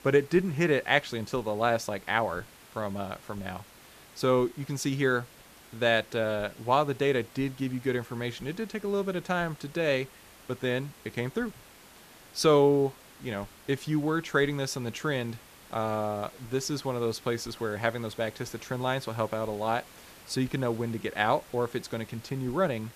but it didn't hit it actually until the last like hour from uh from now so you can see here that uh, while the data did give you good information, it did take a little bit of time today, but then it came through. So you know, if you were trading this on the trend, uh, this is one of those places where having those backtest the trend lines will help out a lot. So you can know when to get out, or if it's going to continue running